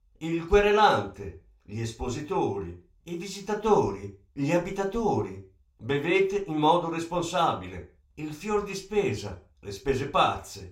il querelante, gli espositori, i visitatori, gli abitatori. Bevete in modo responsabile il fior di spesa, le spese pazze,